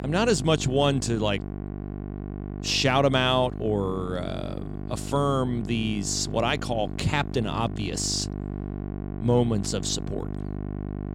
I'm not as much one to like shout them out or uh, affirm these what I call captain obvious moments of support.